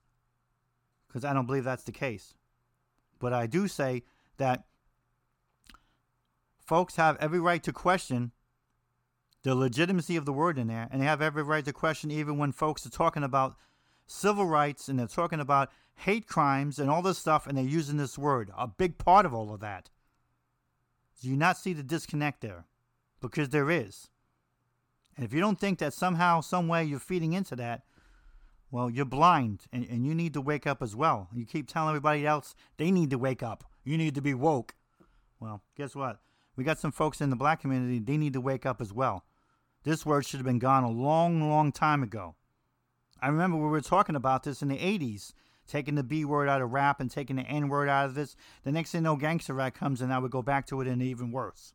because I don't believe that's the case. But I do say that folks have every right to question the legitimacy of the word in there and they have every right to question even when folks are talking about civil rights and they're talking about hate crimes and all this stuff and they're using this word, a big part of all of that. Do you not see the disconnect there? Because there is. And if you don't think that somehow some way you're feeding into that well, you're blind and, and you need to wake up as well. You keep telling everybody else they need to wake up. You need to be woke. Well, guess what? We got some folks in the black community, they need to wake up as well. This word should have been gone a long, long time ago. I remember we were talking about this in the eighties, taking the B word out of rap and taking the N word out of this. The next thing you no know, gangster rap comes and now we go back to it in even worse.